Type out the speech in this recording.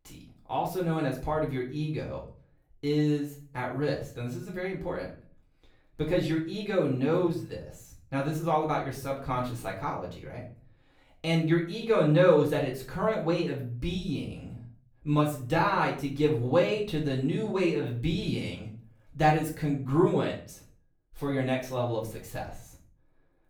also known as part of your ego, is at risk. And this isn't very important because your ego knows this. Now, this is all about your subconscious psychology, right? And your ego knows that its current way of being must die to give way to the new way of being that is congruent for your next level of success.